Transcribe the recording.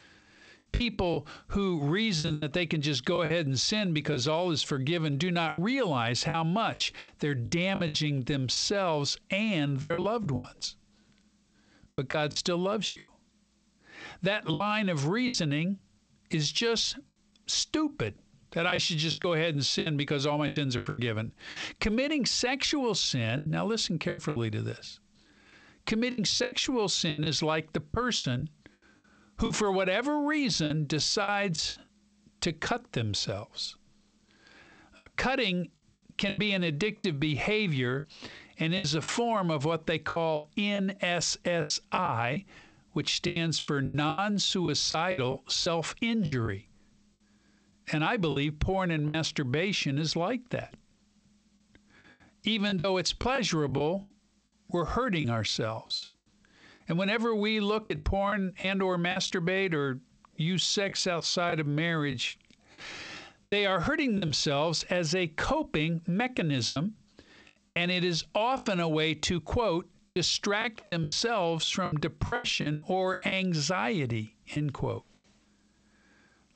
People who reason that they can just go ahead and sin because all is forgiven do not realize how much they're damaging themselves and their loved ones. But God still loves you. That line of reasoning is just stupid. That I should just go ahead and sin because all my sins are forgiven. Committing sexual sin, now listen carefully to this. Committing sexual sin is like the person who, for whatever reason, decides to cut themselves. Uh, cutting can be an addictive behavior and is a form of what they call NSSI, which stands for non suicidal self injury and i believe porn and masturbation is like that even though it's pleasurable we're hurting ourselves and whenever we look at porn and or masturbate or use sex outside of marriage they are hurting themselves as a coping mechanism and it is often a way to quote distract themselves from depression or anxiety end quote